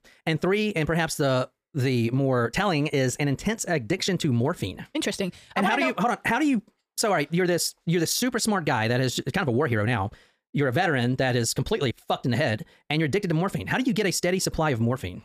and three and perhaps the the more telling is an intense addiction to morphine interesting and how do know- you hold on how do you so all right you're this you're this super smart guy that is kind of a war hero now you're a veteran that is completely fucked in the head and you're addicted to morphine how do you get a steady supply of morphine